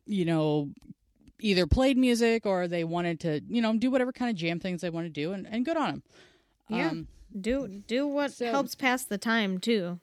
you know Either played music or they wanted to, you know, do whatever kind of jam things they want to do, and, and good on them. Um, yeah, do do what so, helps pass the time too.